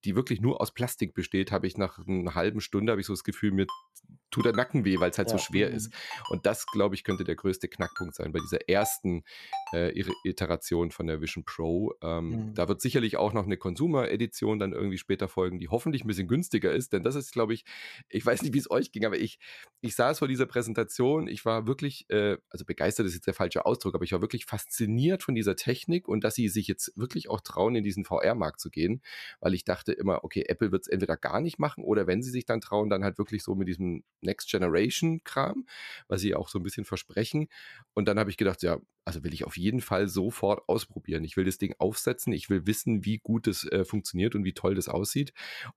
die wirklich nur aus Plastik besteht, habe ich nach einer halben Stunde habe ich so das Gefühl mit tut der Nacken weh, weil es halt ja. so schwer ist. Und das glaube ich könnte der größte Knackpunkt sein bei dieser ersten äh, I- Iteration von der Vision Pro. Ähm, mhm. Da wird sicherlich auch noch eine consumer edition dann irgendwie später folgen, die hoffentlich ein bisschen günstiger ist. Denn das ist glaube ich, ich weiß nicht, wie es euch ging, aber ich ich saß vor dieser Präsentation, ich war wirklich, äh, also begeistert ist jetzt der falsche Ausdruck, aber ich war wirklich fasziniert von dieser Technik und dass sie sich jetzt wirklich auch trauen in diesen VR-Markt zu gehen, weil ich dachte immer, okay, Apple wird es entweder gar nicht machen oder wenn sie sich dann trauen, dann halt wirklich so mit diesem Next Generation Kram, was sie auch so ein bisschen versprechen. Und dann habe ich gedacht, ja, also will ich auf jeden Fall sofort ausprobieren. Ich will das Ding aufsetzen. Ich will wissen, wie gut es äh, funktioniert und wie toll das aussieht.